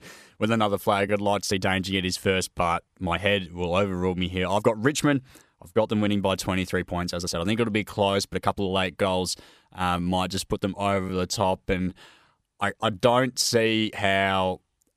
with another flag. I'd like to see Danger get his first, but my head will overrule me here. I've got Richmond. I've got them winning by 23 points. As I said, I think it'll be close, but a couple of late goals um, might just put them over the top. And I, I don't see how.